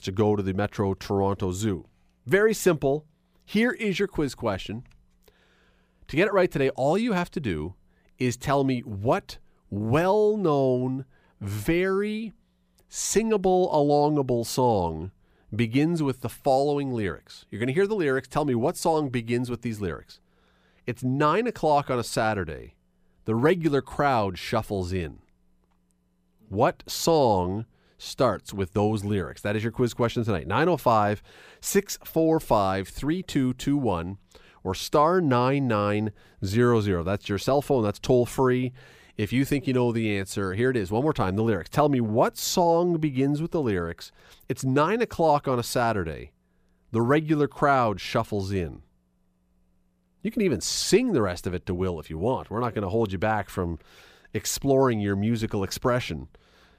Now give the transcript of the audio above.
to go to the Metro Toronto Zoo. Very simple. Here is your quiz question. To get it right today, all you have to do is tell me what well known, very Singable, alongable song begins with the following lyrics. You're going to hear the lyrics. Tell me what song begins with these lyrics. It's nine o'clock on a Saturday. The regular crowd shuffles in. What song starts with those lyrics? That is your quiz question tonight. 905 645 3221 or star 9900. That's your cell phone. That's toll free. If you think you know the answer, here it is. One more time the lyrics. Tell me what song begins with the lyrics. It's nine o'clock on a Saturday. The regular crowd shuffles in. You can even sing the rest of it to Will if you want. We're not going to hold you back from exploring your musical expression.